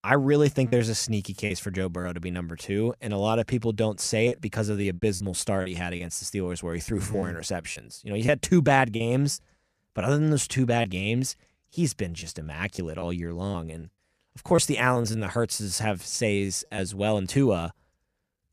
I really think there's a sneaky case for Joe Burrow to be number two. And a lot of people don't say it because of the abysmal start he had against the Steelers where he threw four interceptions. You know, he had two bad games, but other than those two bad games, He's been just immaculate all year long. And of course, the Allens and the Hurtses have says as well in Tua.